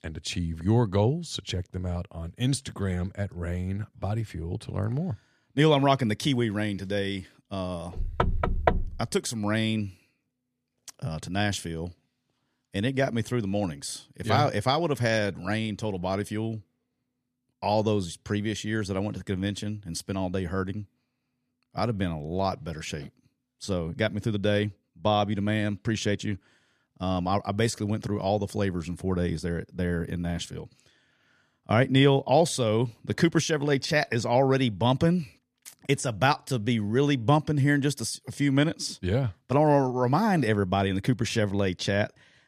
and achieve your goals so check them out on instagram at rain body fuel to learn more neil i'm rocking the kiwi rain today uh, i took some rain uh, to nashville and it got me through the mornings if yeah. i if i would have had rain total body fuel all those previous years that i went to the convention and spent all day hurting i'd have been a lot better shape so it got me through the day Bob, you the man, appreciate you. Um, I, I basically went through all the flavors in four days there there in Nashville. All right, Neil. Also, the Cooper Chevrolet chat is already bumping. It's about to be really bumping here in just a, a few minutes. Yeah. But I want to remind everybody in the Cooper Chevrolet chat